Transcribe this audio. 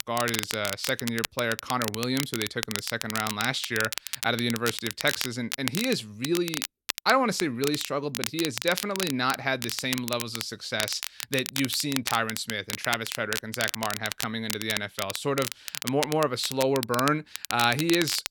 guard is a uh, second year player Connor Williams, who they took in the second round last year out of the University of Texas. And, and he is really i don't want to say really struggled but he has definitely not had the same levels of success that you've seen tyron smith and travis frederick and zach martin have coming into the nfl sort of a more, more of a slower burn uh, he is